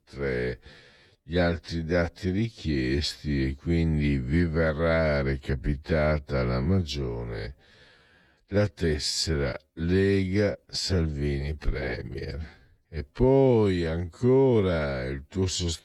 Gli altri dati richiesti e quindi vi verrà recapitata la magione, la tessera Lega Salvini Premier. E poi ancora, il tuo